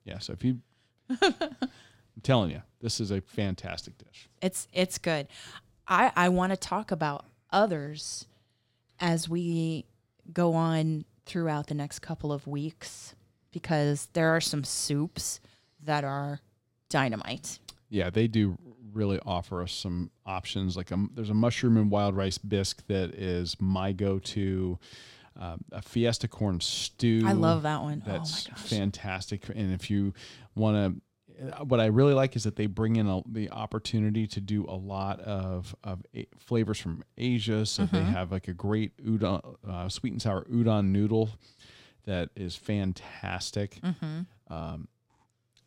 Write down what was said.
Yeah. So, if you, I'm telling you, this is a fantastic dish. It's it's good. I I want to talk about others as we go on throughout the next couple of weeks because there are some soups that are dynamite. Yeah, they do really offer us some options like a, there's a mushroom and wild rice bisque that is my go-to um, a fiesta corn stew i love that one that's oh my gosh. fantastic and if you want to what i really like is that they bring in a, the opportunity to do a lot of, of a, flavors from asia so mm-hmm. they have like a great udon, uh, sweet and sour udon noodle that is fantastic mm-hmm.